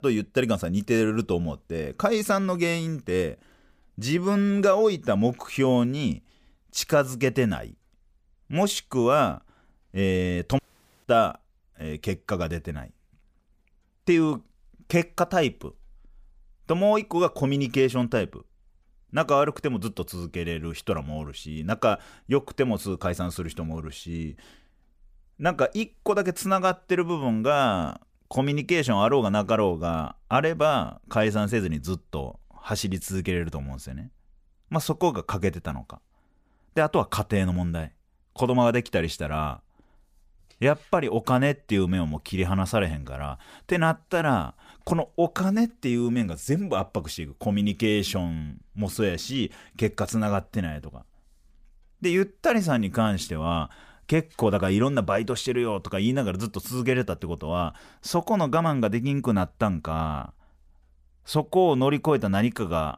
とゆったり感さ似てると思って解散の原因って自分が置いた目標に近づけてないもしくはえー、伴た、えー、結果が出てないっていう結果タイプともう一個がコミュニケーションタイプ仲悪くてもずっと続けれる人らもおるし仲良くてもすぐ解散する人もおるしなんか一個だけつながってる部分がコミュニケーションあろうがなかろうがあれば解散せずにずっと走り続けれると思うんですよねまあそこが欠けてたのかであとは家庭の問題子供ができたりしたらやっぱりお金っていう面をもう切り離されへんからってなったらこのお金っていう面が全部圧迫していくコミュニケーションもそうやし結果つながってないとかでゆったりさんに関しては結構だからいろんなバイトしてるよとか言いながらずっと続けれたってことはそこの我慢ができんくなったんかそこを乗り越えた何かが